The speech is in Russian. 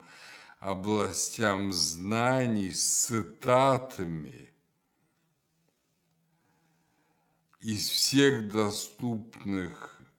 областям знаний с цитатами из всех доступных